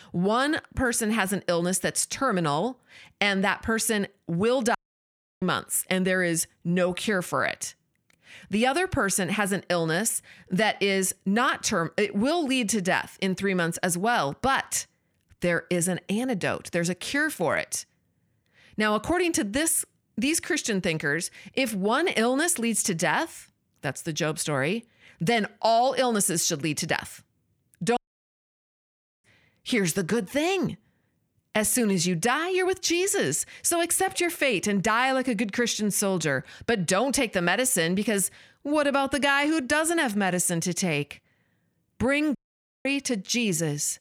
One person has an illness that's terminal, and that person will die three months, and there is no cure for it. The other person has an illness that is not term it will lead to death in three months as well, but there is an antidote. There's a cure for it. Now, according to this these Christian thinkers, if one illness leads to death, that's the job story, then all illnesses should lead to death. Don't here's the good thing. As soon as you die you're with Jesus. So accept your fate and die like a good Christian soldier, but don't take the medicine because what about the guy who doesn't have medicine to take? Bring glory to Jesus